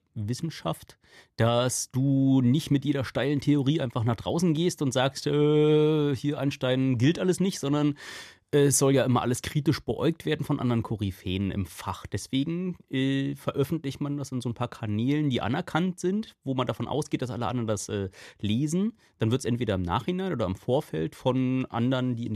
Wissenschaft, dass du nicht mit jeder steilen Theorie einfach nach draußen gehst und sagst, äh, hier Einstein gilt alles nicht, sondern. Es soll ja immer alles kritisch beäugt werden von anderen Koryphäen im Fach. Deswegen äh, veröffentlicht man das in so ein paar Kanälen, die anerkannt sind, wo man davon ausgeht, dass alle anderen das äh, lesen. Dann wird es entweder im Nachhinein oder im Vorfeld von anderen, die in